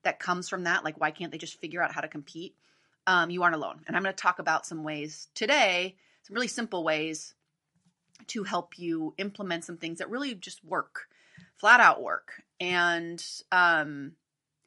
that comes from that like why can't they just figure out how to compete um, you aren't alone. And I'm going to talk about some ways today, some really simple ways to help you implement some things that really just work, flat out work. And, um,